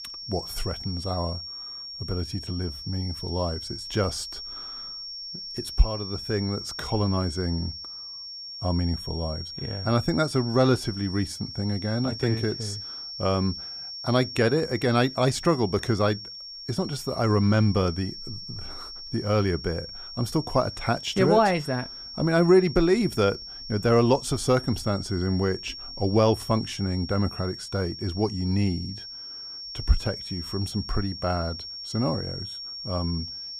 what threatens our. Ability to live meaningful lives—it's just—it's part of the thing that's colonizing our meaningful lives, yeah. and I think that's a relatively recent thing. Again, I, I think it's—and um, I get it. Again, I, I struggle because I—it's not just that I remember the the earlier bit; I'm still quite attached yeah, to why it. Why is that? I mean, I really believe that you know, there are lots of circumstances in which a well-functioning democratic state is what you need. To protect you from some pretty bad scenarios. Um,